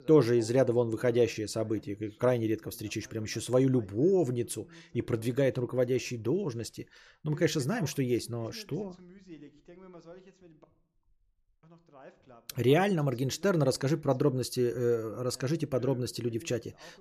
тоже из ряда вон выходящее событие. Крайне редко встречаешь прям еще свою любовницу и продвигает на руководящие должности. Ну, мы, конечно, знаем, что есть, но что... Реально, Моргенштерн, расскажи подробности, э, расскажите подробности люди в чате.